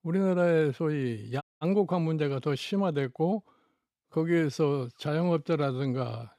문제가 더심화예고 거기에서 자영업자라든가